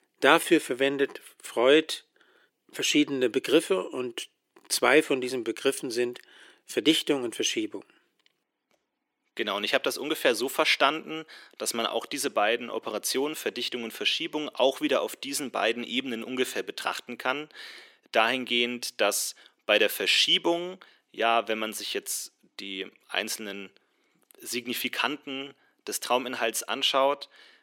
Dafür verwendet Freud verschiedene Begriffe und zwei von diesen Begriffen sind Verdichtung und Verschiebung. Genau, und ich habe das ungefähr so verstanden, dass man auch diese beiden Operationen, Verdichtung und Verschiebung, auch wieder auf diesen beiden Ebenen ungefähr betrachten kann, dahingehend, dass bei der Verschiebung, ja, wenn man sich jetzt die einzelnen Signifikanten des Trauminhalts anschaut,